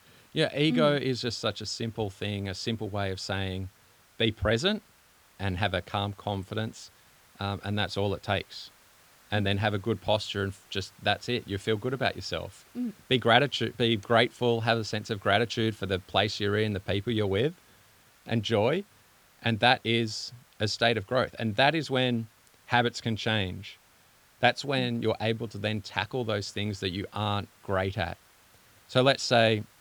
Yeah, ego mm-hmm. is just such a simple thing, a simple way of saying, be present and have a calm confidence, um, and that's all it takes. And then have a good posture, and just that's it. You feel good about yourself. Mm-hmm. Be gratitude. Be grateful. Have a sense of gratitude for the place you're in, the people you're with. And joy, and that is a state of growth. And that is when habits can change. That's when you're able to then tackle those things that you aren't great at. So let's say